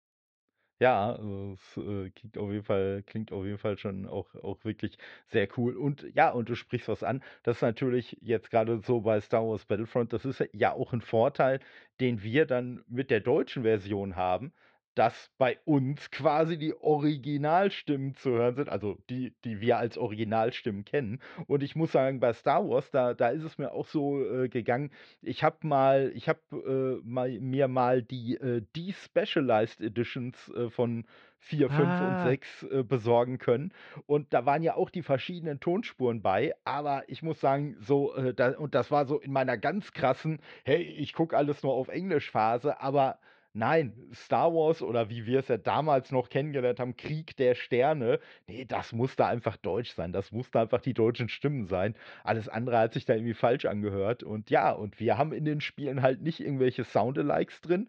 Ja, also es äh, klingt auf jeden Fall, klingt auf jeden Fall schon auch, auch wirklich sehr cool. Und ja, und du sprichst was an. Das ist natürlich jetzt gerade so bei Star Wars Battlefront, das ist ja auch ein Vorteil, den wir dann mit der deutschen Version haben. Dass bei uns quasi die Originalstimmen zu hören sind, also die, die wir als Originalstimmen kennen. Und ich muss sagen, bei Star Wars, da, da ist es mir auch so äh, gegangen, ich habe mal, ich habe äh, mal, mir mal die äh, Despecialized Editions äh, von 4, ah. 5 und 6 äh, besorgen können. Und da waren ja auch die verschiedenen Tonspuren bei. Aber ich muss sagen, so, äh, da, und das war so in meiner ganz krassen, hey, ich gucke alles nur auf Englisch-Phase, aber. Nein, Star Wars oder wie wir es ja damals noch kennengelernt haben, Krieg der Sterne. nee, das muss da einfach deutsch sein. Das muss da einfach die deutschen Stimmen sein. Alles andere hat sich da irgendwie falsch angehört. Und ja, und wir haben in den Spielen halt nicht irgendwelche Soundalikes drin,